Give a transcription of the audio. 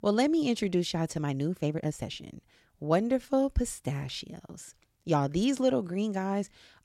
Well, let me introduce y'all to my new favorite obsession wonderful pistachios. Y'all, these little green guys